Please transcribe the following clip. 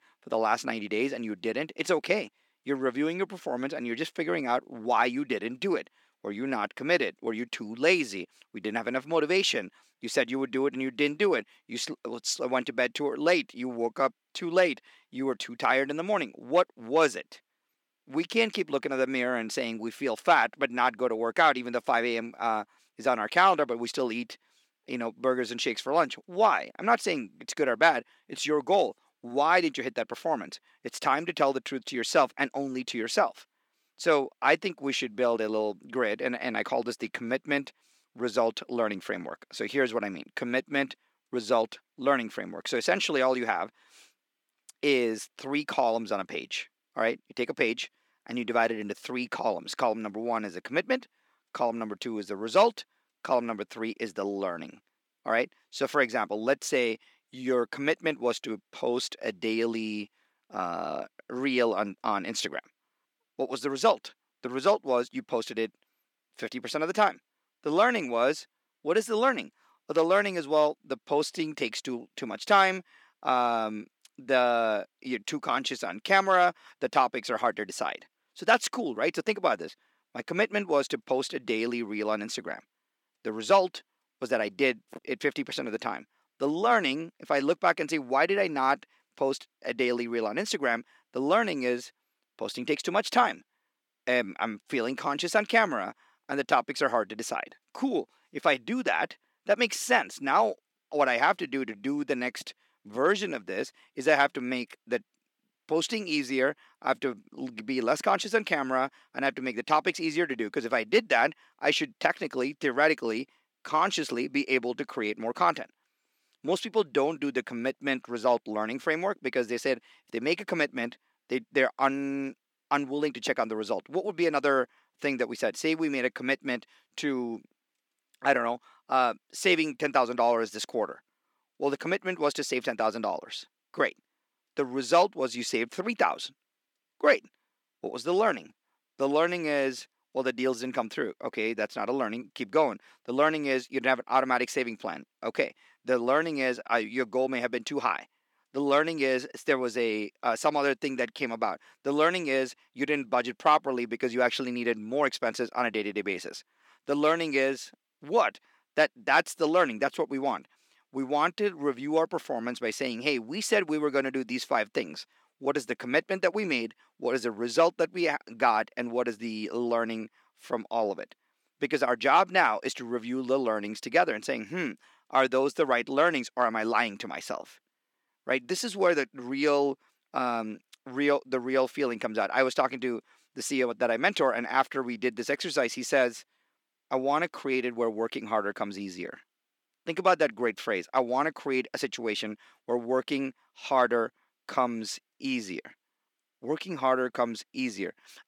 for the last 90 days and you didn't, it's okay. You're reviewing your performance and you're just figuring out why you didn't do it. Were you not committed? Were you too lazy? We didn't have enough motivation. You said you would do it and you didn't do it. You went to bed too late. You woke up too late. You were too tired in the morning. What was it? We can't keep looking in the mirror and saying we feel fat but not go to work out even though 5 a.m. Uh, is on our calendar, but we still eat, you know, burgers and shakes for lunch. Why? I'm not saying it's good or bad. It's your goal. Why did you hit that performance? It's time to tell the truth to yourself and only to yourself. So, I think we should build a little grid, and, and I call this the commitment result learning framework. So, here's what I mean commitment result learning framework. So, essentially, all you have is three columns on a page. All right. You take a page and you divide it into three columns. Column number one is a commitment, column number two is the result, column number three is the learning. All right. So, for example, let's say your commitment was to post a daily uh, reel on, on Instagram. What was the result? The result was you posted it 50% of the time. The learning was what is the learning? Well, the learning is well, the posting takes too too much time. Um, the you're too conscious on camera. The topics are hard to decide. So that's cool, right? So think about this. My commitment was to post a daily reel on Instagram. The result was that I did it 50% of the time. The learning, if I look back and say why did I not post a daily reel on Instagram, the learning is posting takes too much time um, i'm feeling conscious on camera and the topics are hard to decide cool if i do that that makes sense now what i have to do to do the next version of this is i have to make the posting easier i have to be less conscious on camera and i have to make the topics easier to do because if i did that i should technically theoretically consciously be able to create more content most people don't do the commitment result learning framework because they said if they make a commitment they, they're un, unwilling to check on the result. What would be another thing that we said? Say we made a commitment to, I don't know, uh, saving $10,000 this quarter. Well, the commitment was to save $10,000. Great. The result was you saved 3000 Great. What was the learning? The learning is, well, the deals didn't come through. Okay, that's not a learning. Keep going. The learning is you didn't have an automatic saving plan. Okay. The learning is uh, your goal may have been too high the learning is there was a uh, some other thing that came about the learning is you didn't budget properly because you actually needed more expenses on a day-to-day basis the learning is what that that's the learning that's what we want we want to review our performance by saying hey we said we were going to do these five things what is the commitment that we made what is the result that we got and what is the learning from all of it because our job now is to review the learnings together and saying hmm are those the right learnings or am i lying to myself Right? this is where the real um, real the real feeling comes out I was talking to the CEO that I mentor and after we did this exercise he says I want to create it where working harder comes easier think about that great phrase I want to create a situation where working harder comes easier working harder comes easier